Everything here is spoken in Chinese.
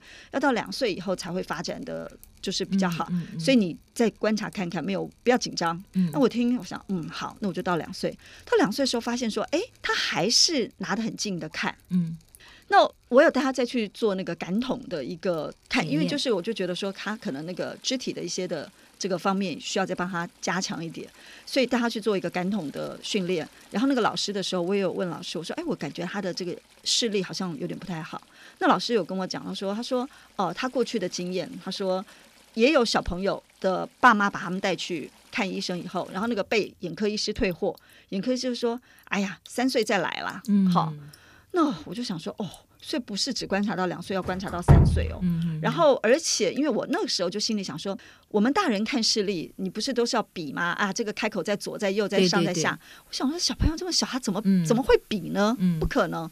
，要到两岁以后才会发展的。”就是比较好、嗯嗯嗯，所以你再观察看看，没有不要紧张、嗯。那我听，我想，嗯，好，那我就到两岁。到两岁的时候，发现说，哎、欸，他还是拿得很近的看。嗯，那我有带他再去做那个感统的一个看，因为就是我就觉得说，他可能那个肢体的一些的这个方面需要再帮他加强一点，所以带他去做一个感统的训练。然后那个老师的时候，我也有问老师，我说，哎、欸，我感觉他的这个视力好像有点不太好。那老师有跟我讲，他说，他说，哦，他过去的经验，他说。也有小朋友的爸妈把他们带去看医生以后，然后那个被眼科医师退货，眼科医师就说：“哎呀，三岁再来啦。嗯”好，那我就想说，哦。所以不是只观察到两岁，要观察到三岁哦。嗯、然后，而且因为我那个时候就心里想说、嗯，我们大人看视力，你不是都是要比吗？啊，这个开口在左再再再，在右，在上，在下。我想说，小朋友这么小，他怎么、嗯、怎么会比呢？不可能、